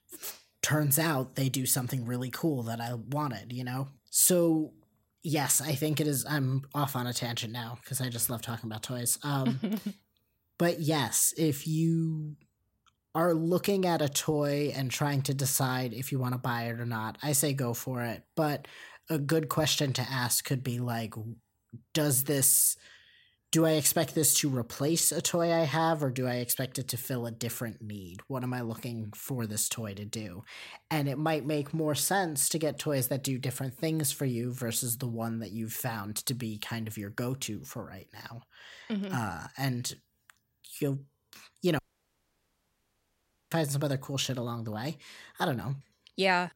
Turns out they do something really cool that I wanted, you know? So, yes, I think it is. I'm off on a tangent now because I just love talking about toys. Um, but, yes, if you are looking at a toy and trying to decide if you want to buy it or not, I say go for it. But a good question to ask could be like, does this. Do I expect this to replace a toy I have, or do I expect it to fill a different need? What am I looking for this toy to do? And it might make more sense to get toys that do different things for you versus the one that you've found to be kind of your go-to for right now. Mm-hmm. Uh, and you, you know, find some other cool shit along the way. I don't know. Yeah,